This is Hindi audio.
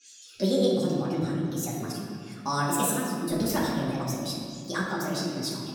तो ये एक बहुत इंपॉर्टेंट भाग है कि सेल्फ मास्टरी और इसके साथ जो दूसरा भाग है वो है ऑब्जर्वेशन कि आपका ऑब्जर्वेशन कितना स्ट्रांग है